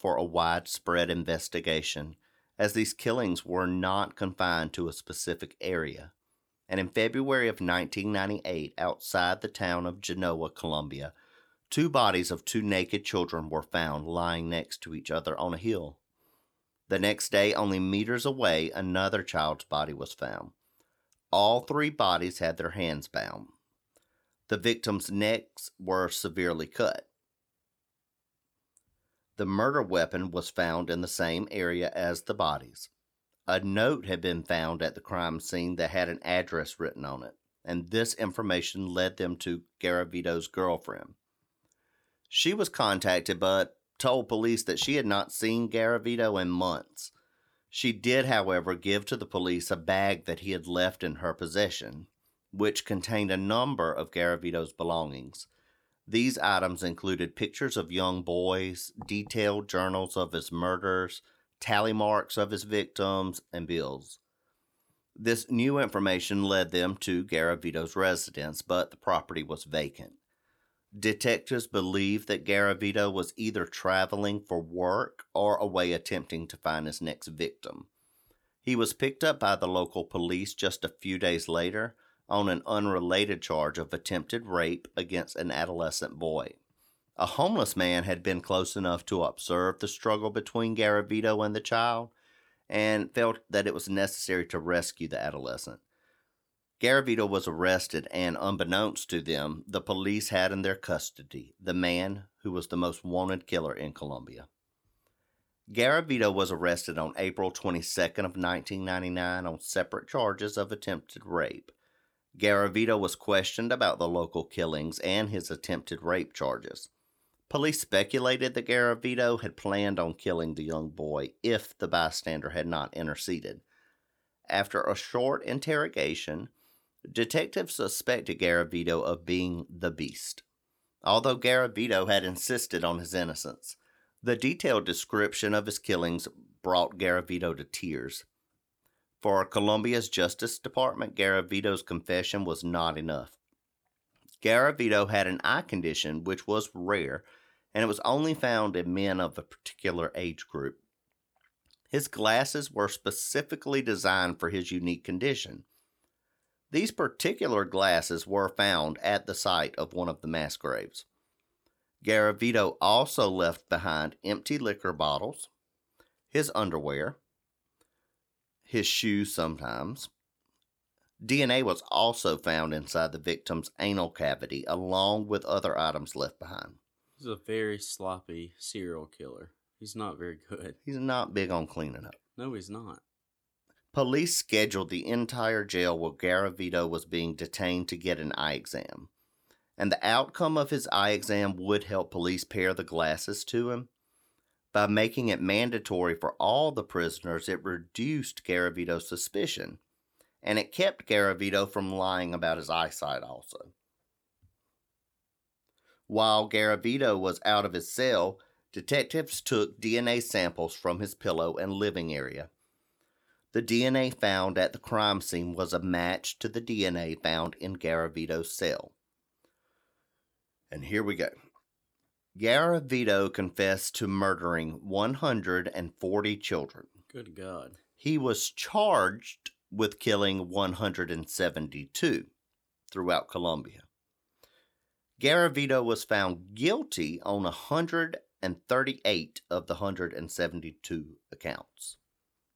a widespread investigation as these killings were not confined to a specific area and in february of nineteen ninety eight outside the town of genoa columbia two bodies of two naked children were found lying next to each other on a hill the next day only meters away another child's body was found all three bodies had their hands bound the victims necks were severely cut. The murder weapon was found in the same area as the bodies. A note had been found at the crime scene that had an address written on it, and this information led them to Garavito's girlfriend. She was contacted, but told police that she had not seen Garavito in months. She did, however, give to the police a bag that he had left in her possession, which contained a number of Garavito's belongings. These items included pictures of young boys, detailed journals of his murders, tally marks of his victims, and bills. This new information led them to Garavito's residence, but the property was vacant. Detectives believe that Garavito was either traveling for work or away attempting to find his next victim. He was picked up by the local police just a few days later. On an unrelated charge of attempted rape against an adolescent boy, a homeless man had been close enough to observe the struggle between Garavito and the child, and felt that it was necessary to rescue the adolescent. Garavito was arrested, and unbeknownst to them, the police had in their custody the man who was the most wanted killer in Colombia. Garavito was arrested on April 22 of 1999 on separate charges of attempted rape. Garavito was questioned about the local killings and his attempted rape charges. Police speculated that Garavito had planned on killing the young boy if the bystander had not interceded. After a short interrogation, detectives suspected Garavito of being the beast, although Garavito had insisted on his innocence. The detailed description of his killings brought Garavito to tears. For Columbia's Justice Department, Garavito's confession was not enough. Garavito had an eye condition which was rare and it was only found in men of a particular age group. His glasses were specifically designed for his unique condition. These particular glasses were found at the site of one of the mass graves. Garavito also left behind empty liquor bottles, his underwear, his shoes sometimes. DNA was also found inside the victim's anal cavity along with other items left behind. He's a very sloppy serial killer. He's not very good. He's not big on cleaning up. No, he's not. Police scheduled the entire jail while Garavito was being detained to get an eye exam. And the outcome of his eye exam would help police pair the glasses to him. By making it mandatory for all the prisoners, it reduced Garavito's suspicion, and it kept Garavito from lying about his eyesight also. While Garavito was out of his cell, detectives took DNA samples from his pillow and living area. The DNA found at the crime scene was a match to the DNA found in Garavito's cell. And here we go. Garavito confessed to murdering 140 children. Good God. He was charged with killing 172 throughout Colombia. Garavito was found guilty on 138 of the 172 accounts.